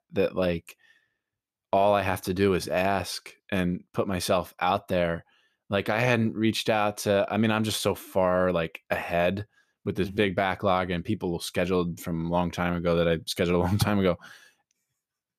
that like all i have to do is ask and put myself out there like i hadn't reached out to i mean i'm just so far like ahead with this mm-hmm. big backlog and people scheduled from a long time ago that i scheduled a long time ago